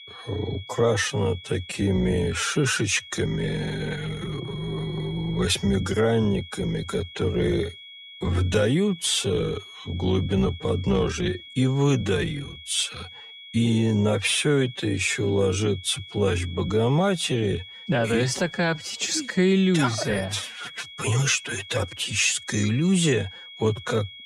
украшено такими шишечками, восьмигранниками, которые вдаются в глубину подножия и выдаются. И на все это еще ложится плащ Богоматери. Да, то есть и... такая оптическая иллюзия. Да, это, ты понимаешь, что это оптическая иллюзия. Вот как